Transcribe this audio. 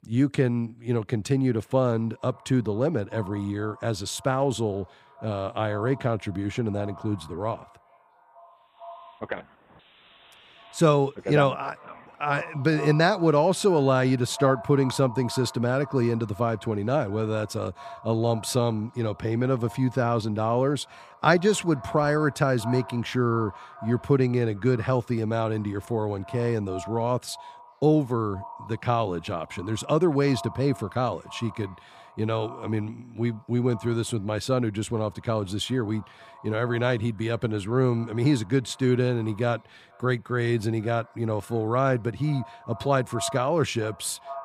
you can you know continue to fund up to the limit every year as a spousal uh, IRA contribution and that includes the Roth okay so okay. you know I, I, but and that would also allow you to start putting something systematically into the 529 whether that's a, a lump sum you know payment of a few thousand dollars i just would prioritize making sure you're putting in a good healthy amount into your 401k and those roths over the college option there's other ways to pay for college he could you know i mean we we went through this with my son who just went off to college this year we you know every night he'd be up in his room i mean he's a good student and he got great grades and he got you know a full ride but he applied for scholarships